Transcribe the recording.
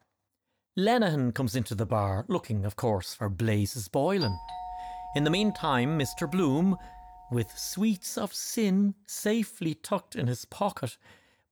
Lenehan comes into the bar, looking, of course, for Blazes Boylan. In the meantime, Mr Bloom, with sweets of sin safely tucked in his pocket,